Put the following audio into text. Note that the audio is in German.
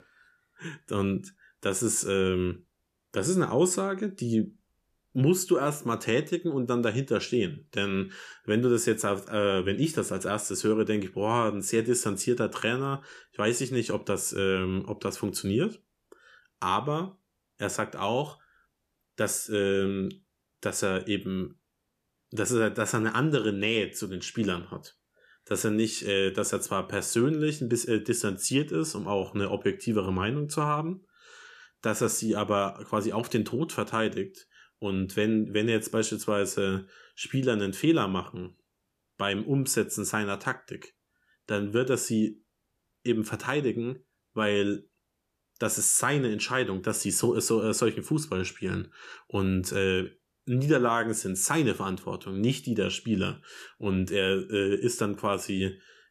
Ja. Und das ist, ähm, das ist eine Aussage, die musst du erst mal tätigen und dann dahinter stehen. Denn wenn du das jetzt, äh, wenn ich das als erstes höre, denke ich, boah, ein sehr distanzierter Trainer, ich weiß nicht, ob das, ähm, ob das funktioniert. Aber er sagt auch, dass, ähm, dass er eben dass er dass er eine andere Nähe zu den Spielern hat. Dass er nicht äh, dass er zwar persönlich ein bisschen distanziert ist, um auch eine objektivere Meinung zu haben, dass er sie aber quasi auf den Tod verteidigt und wenn wenn jetzt beispielsweise Spieler einen Fehler machen beim Umsetzen seiner Taktik, dann wird er sie eben verteidigen, weil das ist seine Entscheidung, dass sie so so äh, solchen Fußball spielen und äh Niederlagen sind seine Verantwortung, nicht die der Spieler. Und er äh, ist dann quasi,